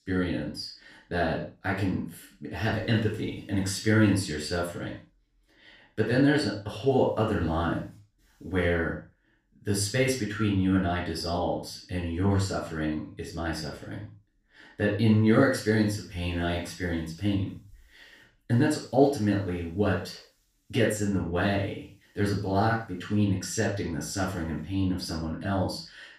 that I can f- have empathy and experience your suffering. But then there's a whole other line where the space between you and I dissolves, and your suffering is my suffering. That in your experience of pain, I experience pain. And that's ultimately what gets in the way. There's a block between accepting the suffering and pain of someone else.